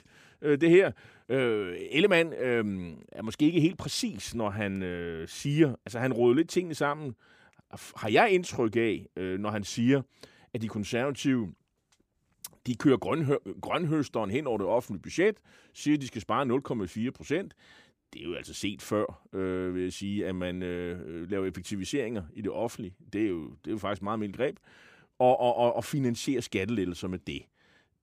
øh, det her. Øh, Ellemann øh, er måske ikke helt præcis, når han øh, siger, altså han råder lidt tingene sammen, har jeg indtryk af, når han siger, at de konservative, de kører grønhøsteren hen over det offentlige budget, siger, at de skal spare 0,4 procent. Det er jo altså set før, vil jeg sige, at man laver effektiviseringer i det offentlige. Det er jo, det er jo faktisk meget mildt greb. Og, og, og finansierer skattelettelser med det.